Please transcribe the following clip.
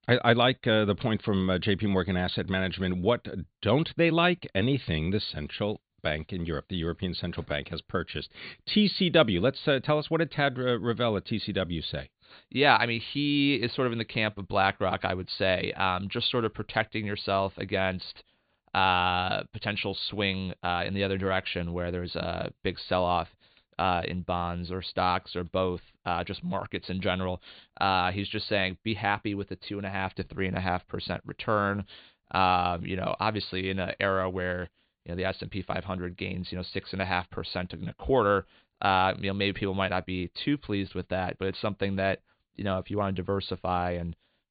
I, I like uh, the point from uh, JP Morgan Asset Management. What don't they like? Anything the central bank in Europe, the European Central Bank, has purchased. TCW, let's uh, tell us what did Tad uh, Ravel at TCW say? Yeah, I mean, he is sort of in the camp of BlackRock, I would say, um, just sort of protecting yourself against uh, potential swing uh, in the other direction where there's a big sell off. Uh, in bonds or stocks or both, uh, just markets in general. Uh, he's just saying be happy with a two and a half to three and a half percent return. Um, you know, obviously in an era where you know the S and P 500 gains you know six and a half percent in a quarter, uh, you know maybe people might not be too pleased with that. But it's something that you know if you want to diversify and